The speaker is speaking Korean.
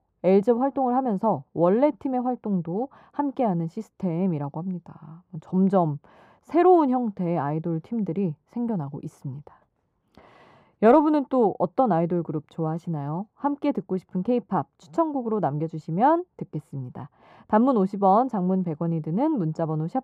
엘즈 활동을 하면서 원래 팀의 활동도 함께하는 시스템이라고 합니다. 점점 새로운 형태의 아이돌 팀들이 생겨나고 있습니다. 여러분은 또 어떤 아이돌 그룹 좋아하시나요? 함께 듣고 싶은 케이팝 추천곡으로 남겨주시면 듣겠습니다. 단문 50원, 장문 100원이 드는 문자번호